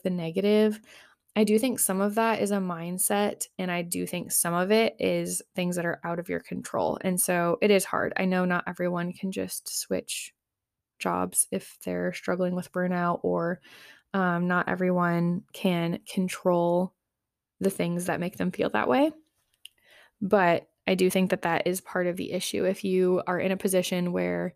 the negative I do think some of that is a mindset, and I do think some of it is things that are out of your control. And so it is hard. I know not everyone can just switch jobs if they're struggling with burnout, or um, not everyone can control the things that make them feel that way. But I do think that that is part of the issue if you are in a position where